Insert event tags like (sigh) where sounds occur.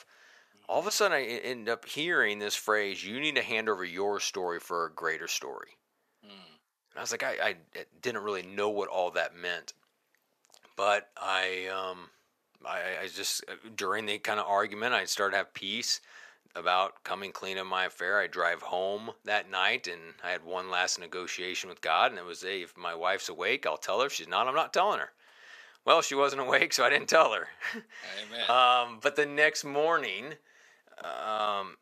all of a sudden I end up hearing this phrase, you need to hand over your story for a greater story. Mm. And I was like, I, I didn't really know what all that meant. But I, um, I, I just, during the kind of argument, I started to have peace about coming clean of my affair. I drive home that night and I had one last negotiation with God. And it was hey, if my wife's awake, I'll tell her. If she's not, I'm not telling her. Well, she wasn't awake, so I didn't tell her. (laughs) Amen. Um, but the next morning, um,